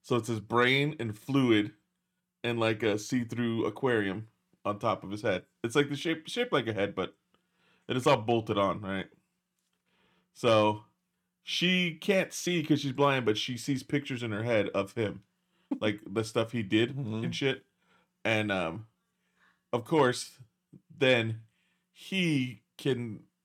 So it's his brain and fluid and like a see through aquarium on top of his head. It's like the shape, shaped like a head, but and it's all bolted on, right? So she can't see because she's blind, but she sees pictures in her head of him, like the stuff he did mm-hmm. and shit. And um, of course, then he can.